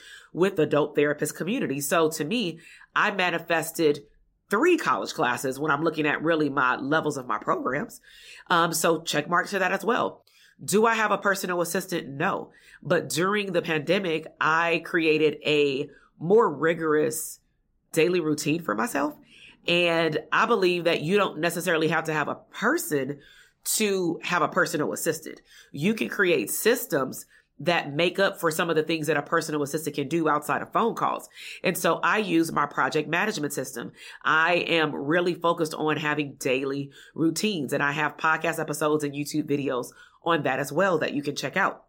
with the adult therapist community so to me i manifested Three college classes when I'm looking at really my levels of my programs. Um, so, check mark to that as well. Do I have a personal assistant? No. But during the pandemic, I created a more rigorous daily routine for myself. And I believe that you don't necessarily have to have a person to have a personal assistant, you can create systems that make up for some of the things that a personal assistant can do outside of phone calls. And so I use my project management system. I am really focused on having daily routines and I have podcast episodes and YouTube videos on that as well that you can check out.